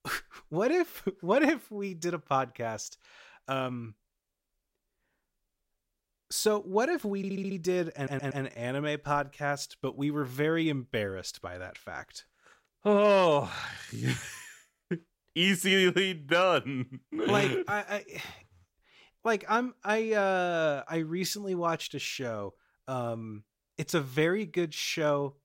if What if we did a podcast? Um. So what if we did an anime podcast, but we were very embarrassed by that fact? Oh. Yeah. Easily done. like I, I, like I'm. I uh. I recently watched a show. Um. It's a very good show